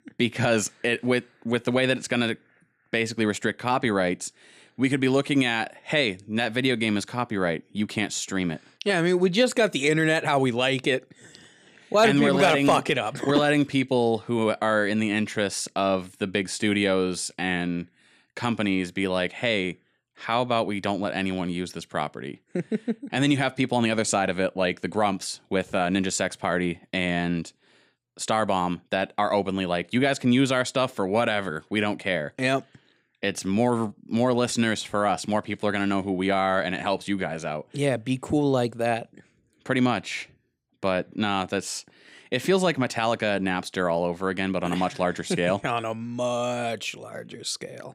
because it with with the way that it's going to basically restrict copyrights, we could be looking at, hey, that video game is copyright; you can't stream it. Yeah, I mean, we just got the internet, how we like it. Why and we're letting, fuck it up. we're letting people who are in the interests of the big studios and companies be like hey, how about we don't let anyone use this property And then you have people on the other side of it like the grumps with uh, ninja Sex Party and Starbomb that are openly like, you guys can use our stuff for whatever we don't care yep it's more more listeners for us more people are gonna know who we are and it helps you guys out. Yeah, be cool like that pretty much but nah that's it feels like metallica and napster all over again but on a much larger scale on a much larger scale